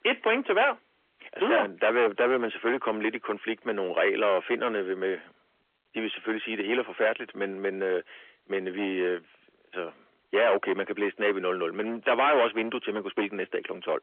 Et point til hver. Altså, der, der, vil, der vil man selvfølgelig komme lidt i konflikt med nogle regler, og finderne vil, med. de vil selvfølgelig sige, at det hele er forfærdeligt. Men, men, øh, men vi, øh, altså, ja, okay, man kan blive snævt i 0-0. Men der var jo også vindue til, at man kunne spille den næste dag kl.